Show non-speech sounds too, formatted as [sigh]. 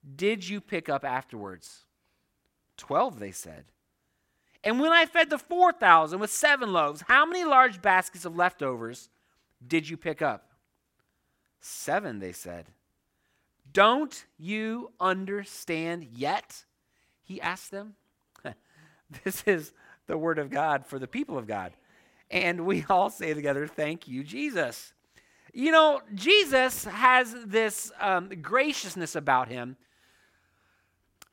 did you pick up afterwards? 12, they said. And when I fed the 4,000 with seven loaves, how many large baskets of leftovers did you pick up? Seven, they said. Don't you understand yet? He asked them. [laughs] this is the word of God for the people of God. And we all say together, Thank you, Jesus. You know, Jesus has this um, graciousness about him